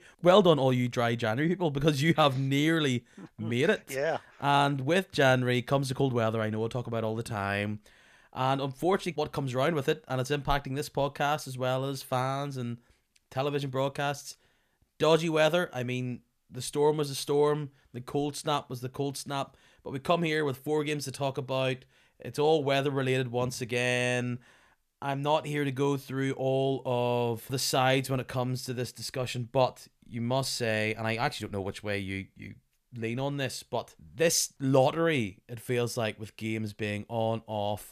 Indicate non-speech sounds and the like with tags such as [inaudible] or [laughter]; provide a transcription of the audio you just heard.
well done all you dry january people because you have nearly [laughs] made it yeah and with january comes the cold weather i know we talk about it all the time and unfortunately what comes around with it and it's impacting this podcast as well as fans and television broadcasts dodgy weather i mean the storm was a storm the cold snap was the cold snap but we come here with four games to talk about it's all weather related once again I'm not here to go through all of the sides when it comes to this discussion but you must say and I actually don't know which way you, you lean on this but this lottery it feels like with games being on off